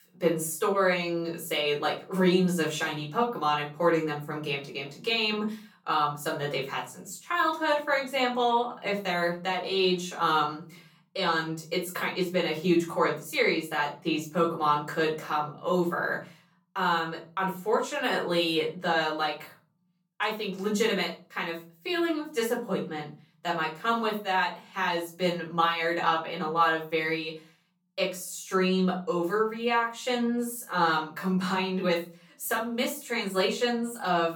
been storing, say, like reams of shiny Pokemon, importing them from game to game to game. Um, some that they've had since childhood, for example, if they're that age. Um, and it's kind—it's of, been a huge core of the series that these Pokemon could come over. Um, unfortunately, the like I think legitimate kind of feeling of disappointment that might come with that has been mired up in a lot of very extreme overreactions, um, combined with some mistranslations of